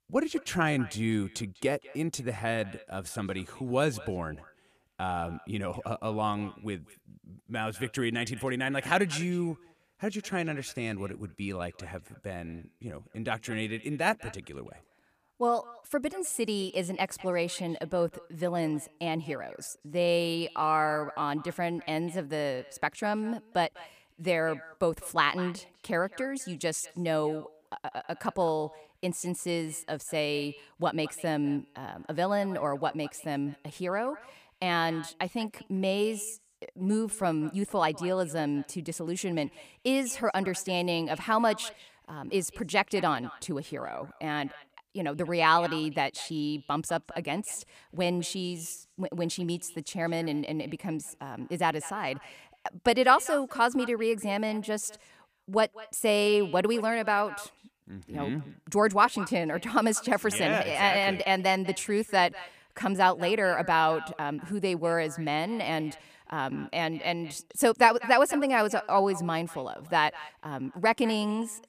What did you try and do to get into the head of somebody who was born, um, you know, a- along with Mao's victory in 1949? Like, how did you. How did you try and understand what it would be like to have been, you know, indoctrinated in that particular way? Well, Forbidden City is an exploration of both villains and heroes. They are on different ends of the spectrum, but they're both flattened characters. You just know a couple instances of, say, what makes them um, a villain or what makes them a hero, and I think May's move from youthful idealism to disillusionment is her understanding of how much um, is projected on to a hero and you know the reality that she bumps up against when she's w- when she meets the chairman and, and it becomes um, is at his side but it also caused me to re-examine just what say what do we learn about mm-hmm. you know george washington or thomas jefferson yeah, exactly. and and then the truth that Comes out later about um, who they were as men, and um, and and so that that was something I was always mindful of. That um, reckonings